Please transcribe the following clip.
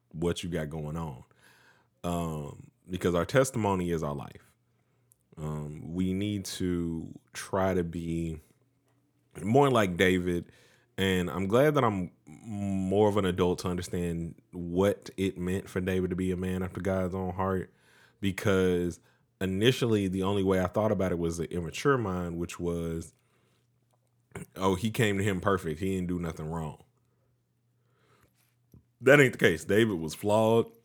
what you got going on um because our testimony is our life um, we need to try to be more like David. And I'm glad that I'm more of an adult to understand what it meant for David to be a man after God's own heart. Because initially, the only way I thought about it was the immature mind, which was, oh, he came to him perfect. He didn't do nothing wrong. That ain't the case. David was flawed.